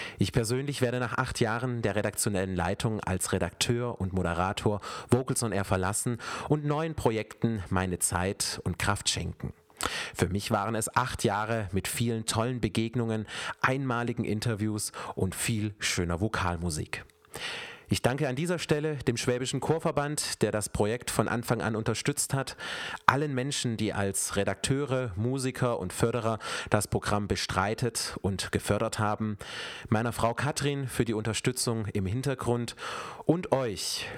Ich persönlich werde nach acht Jahren der redaktionellen Leitung als Redakteur und Moderator Vocals on Air verlassen und neuen Projekten meine Zeit und Kraft schenken. Für mich waren es acht Jahre mit vielen tollen Begegnungen, einmaligen Interviews und viel schöner Vokalmusik. Ich danke an dieser Stelle dem Schwäbischen Chorverband, der das Projekt von Anfang an unterstützt hat, allen Menschen, die als Redakteure, Musiker und Förderer das Programm bestreitet und gefördert haben, meiner Frau Katrin für die Unterstützung im Hintergrund und euch,